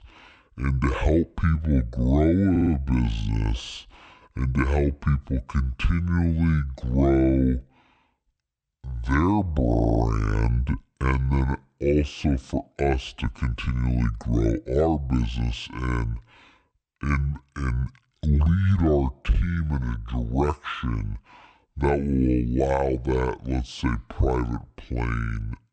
and to help people grow a business and to help people continually grow their brand and then also for us to continually grow our business and, and and lead our team in a direction that will allow that let's say private plane